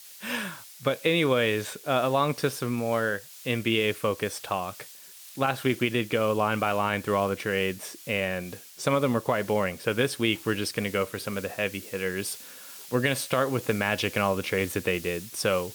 but anyways, uh, along to some more NBA focused talk. Last week we did go line by line through all the trades, and some of them were quite boring. So this week we're just going to go for some of the heavy hitters. We're going to start with the magic and all the trades that they did. So,